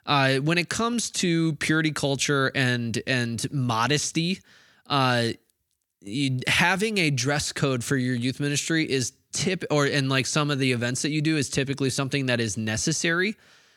uh, when it comes to purity culture and and modesty uh, you, having a dress code for your youth ministry is Tip or in like some of the events that you do is typically something that is necessary.